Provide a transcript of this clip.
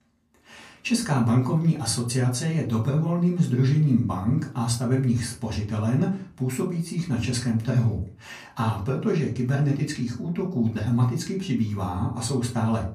Česká bankovní asociace je dobrovolným združením bank a stavebních spořitelen působících na českém trhu. A protože kybernetických útoků dramaticky přibývá a jsou stále